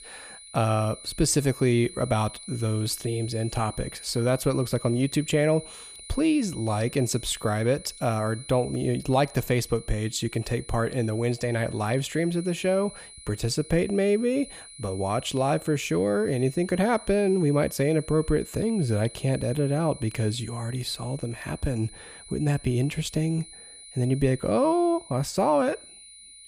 uh, specifically about those themes and topics so that's what it looks like on the youtube channel Please like and subscribe it, uh, or don't you know, like the Facebook page so you can take part in the Wednesday night live streams of the show. Participate maybe, but watch live for sure. Anything could happen. We might say inappropriate things that I can't edit out because you already saw them happen. Wouldn't that be interesting? And then you'd be like, oh, I saw it.